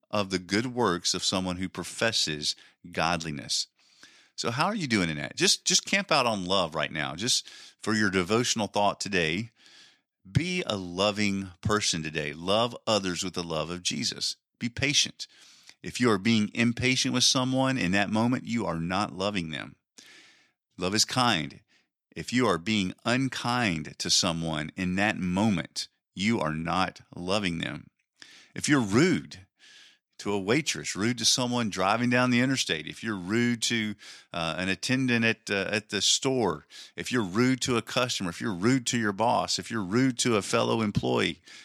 Of the good works of someone who professes godliness. So, how are you doing in that? Just, just camp out on love right now. Just for your devotional thought today, be a loving person today. Love others with the love of Jesus. Be patient. If you are being impatient with someone in that moment, you are not loving them. Love is kind. If you are being unkind to someone in that moment, you are not loving them. If you're rude, to a waitress, rude to someone driving down the interstate. If you're rude to uh, an attendant at uh, at the store, if you're rude to a customer, if you're rude to your boss, if you're rude to a fellow employee,